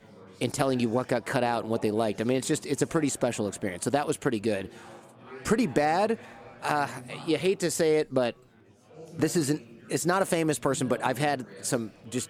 and telling you what got cut out and what they liked, I mean, it's just, it's a pretty special experience. So that was pretty good. Pretty bad. Uh, you hate to say it, but this isn't, it's not a famous person, but I've had some